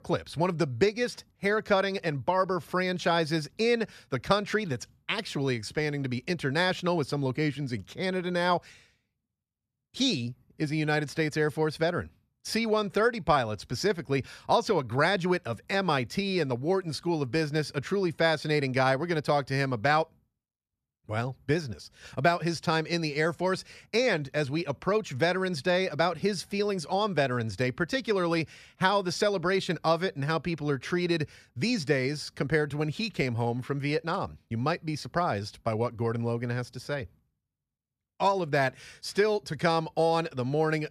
Clips, one of the biggest haircutting and barber franchises in the country that's actually expanding to be international with some locations in Canada now. He is a United States Air Force veteran. C 130 pilot, specifically, also a graduate of MIT and the Wharton School of Business, a truly fascinating guy. We're going to talk to him about, well, business, about his time in the Air Force, and as we approach Veterans Day, about his feelings on Veterans Day, particularly how the celebration of it and how people are treated these days compared to when he came home from Vietnam. You might be surprised by what Gordon Logan has to say all of that still to come on the morning.